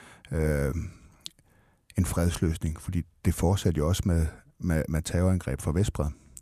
Øh, en fredsløsning, fordi det fortsætter jo også med med, med terrorangreb fra Vesper. Det